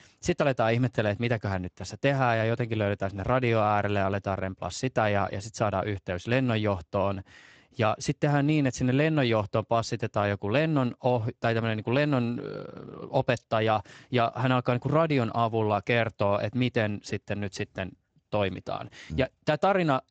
Sitten aletaan ihmettelee, että mitäköhän nyt tässä tehdään. Ja jotenkin löydetään sinne radioa äärelle ja aletaan reempaa sitä. Ja, ja sitten saadaan yhteys lennonjohtoon ja Sittenhän niin, että sinne lennonjohtoon passitetaan joku lennon, ohi, tai niin lennon opettaja, ja hän alkaa niin radion avulla kertoa, että miten sitten nyt sitten toimitaan. Ja tämä tarina,